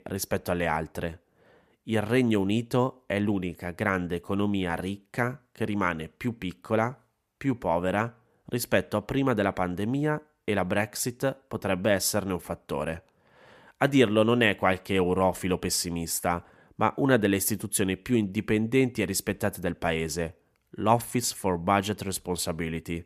rispetto alle altre. Il Regno Unito è l'unica grande economia ricca che rimane più piccola, più povera, rispetto a prima della pandemia e la Brexit potrebbe esserne un fattore. A dirlo non è qualche eurofilo pessimista, ma una delle istituzioni più indipendenti e rispettate del paese, l'Office for Budget Responsibility,